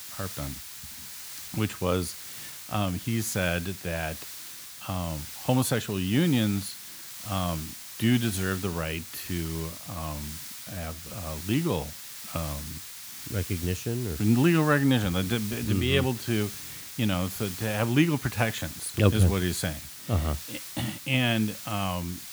harped on, which was um, he said that. Um, homosexual unions um, do deserve the right to um, have a legal um, recognition or legal recognition, to, to mm-hmm. be able to, you know, so to have legal protections okay. is what he's saying. Uh-huh. And um,